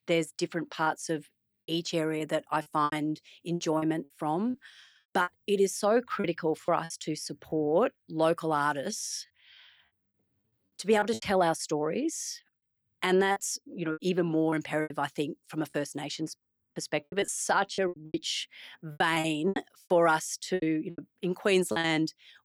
there's different parts of each area that i find enjoyment from but it is so critical for us to support local artists to be able to tell our stories, and that's you know even more imperative, I think, from a First Nations perspective. It's such a rich vein for us to you know. In Queensland,